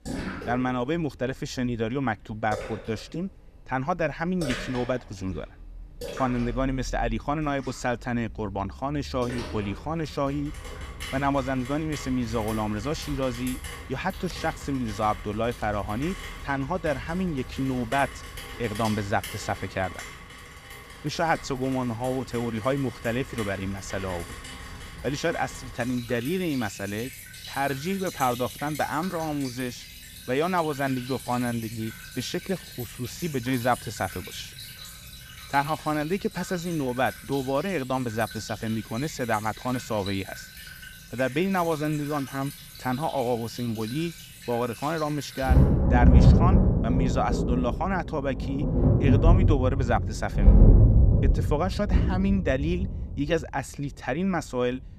در منابع مختلف شنیداری و مکتوب برخورد داشتیم تنها در همین یک نوبت حضور دارند. خوانندگانی مثل علی خان نایب السلطنه قربانخان قربان خان شاهی قلی خان شاهی و نمازندگانی مثل میرزا غلام رزا شیرازی یا حتی شخص میرزا عبدالله فراهانی تنها در همین یک نوبت اقدام به ضبط صفحه کردند میشه حدس و ها و تهوری های مختلفی رو بر این مسئله آورد ولی شاید اصلی ترین دلیل این مسئله ترجیح به پرداختن به امر آموزش و, و یا نوازندگی و خوانندگی به شکل خصوصی به جای ضبط صفحه باشه تنها خواننده که پس از این نوبت دوباره اقدام به ضبط صفحه میکنه سید احمد خان هست و در بین نوازندگان هم تنها آقا حسین قلی، باقر خان رامشگر، درویش خان و میرزا اسدالله خان عطابکی اقدامی دوباره به ضبط صفحه میکنه اتفاقا شاید همین دلیل یکی از اصلی ترین مسائل